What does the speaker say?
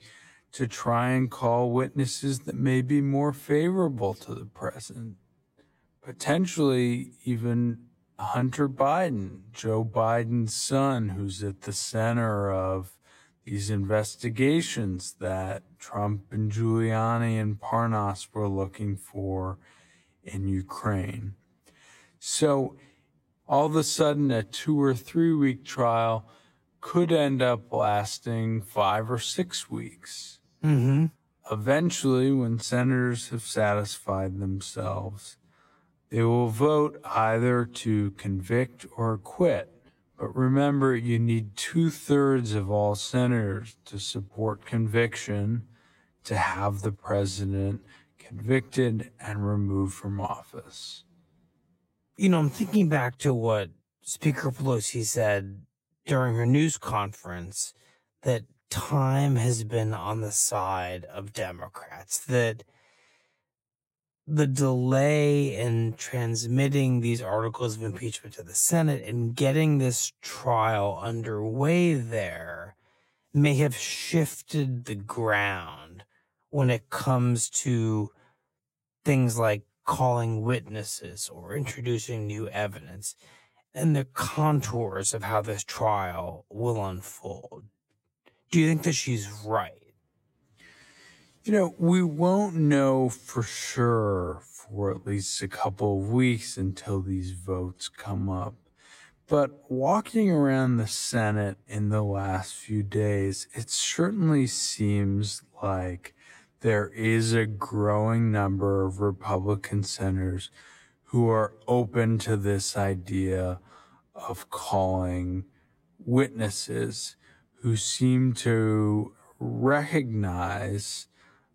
to try and call witnesses that may be more favorable to the president. Potentially, even Hunter Biden, Joe Biden's son, who's at the center of these investigations that Trump and Giuliani and Parnas were looking for in Ukraine. So, all of a sudden, a two or three week trial could end up lasting five or six weeks. Mm-hmm. Eventually, when Senators have satisfied themselves, they will vote either to convict or acquit. But remember, you need two thirds of all senators to support conviction to have the President convicted and removed from office. You know, I'm thinking back to what Speaker Pelosi said during her news conference that time has been on the side of Democrats that the delay in transmitting these articles of impeachment to the Senate and getting this trial underway there may have shifted the ground when it comes to things like calling witnesses or introducing new evidence and the contours of how this trial will unfold. Do you think that she's right? You know, we won't know for sure for at least a couple of weeks until these votes come up. But walking around the Senate in the last few days, it certainly seems like there is a growing number of Republican senators who are open to this idea of calling witnesses who seem to recognize